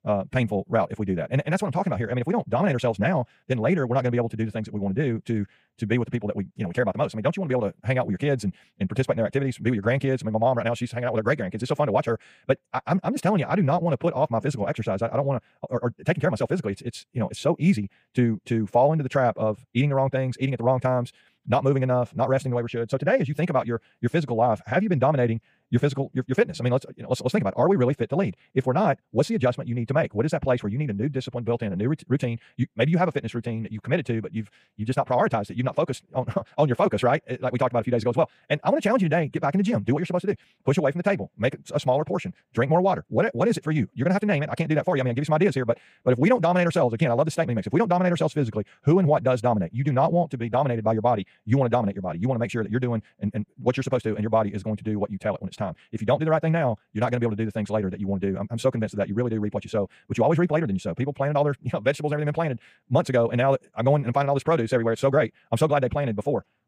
painful route if we do that and and that's what I'm talking about here i mean if we don't dominate ourselves now then later we're not going to be able to do the things that we want to do to to be with the people that we you know we care about the most i mean don't you want to be able to hang out with your kids and and participate in their activities. Be with your grandkids. I mean, my mom right now she's hanging out with her great grandkids. It's so fun to watch her. But I, I'm I'm just telling you, I do not want to put off my physical exercise. I, I don't want to or, or taking care of myself physically. It's it's you know it's so easy to to fall into the trap of eating the wrong things, eating at the wrong times, not moving enough, not resting the way we should. So today, as you think about your your physical life, have you been dominating? Your physical, your your fitness. I mean, let's you know, let's let's think about: it. Are we really fit to lead? If we're not, what's the adjustment you need to make? What is that place where you need a new discipline built in, a new ret- routine? You maybe you have a fitness routine that you committed to, but you've you've just not prioritized it. You've not focused on on your focus, right? It, like we talked about a few days ago as well. And I want to challenge you today: Get back in the gym. Do what you're supposed to do. Push away from the table. Make a smaller portion. Drink more water. What, what is it for you? You're gonna to have to name it. I can't do that for you. I mean, I give you some ideas here, but but if we don't dominate ourselves, again, I love the statement he makes. If we don't dominate ourselves physically, who and what does dominate? You do not want to be dominated by your body. You want to dominate your body. You want to make sure that you're doing and, and what you're supposed to, and your body is going to do what you tell it when it's time. If you don't do the right thing now, you're not gonna be able to do the things later that you wanna do. I'm I'm so convinced of that. You really do reap what you sow, but you always reap later than you sow. People planted all their, you know, vegetables and everything been planted months ago. And now that I'm going and I'm finding all this produce everywhere, it's so great. I'm so glad they planted before.